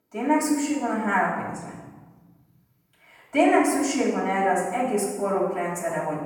tényleg szükség van a hálapénzre? Tényleg szükség van erre az egész korrupt rendszerre, hogy